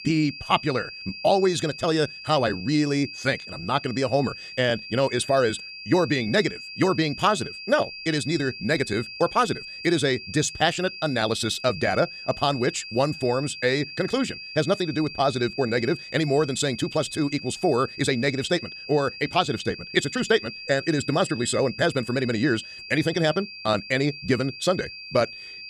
be popular. I'm always gonna tell you how I really think. And I'm not gonna be a homer. And you know, as far as you're being negative, you're being positive. No, it is neither negative or positive it is a dispassionate analysis of data upon which one forms a conclusion it has nothing to do with positive or negative any more than saying 2 plus 2 equals 4 is a negative statement or a positive statement it's a true statement and it is demonstrably so and has been for many many years anything can happen on any given sunday but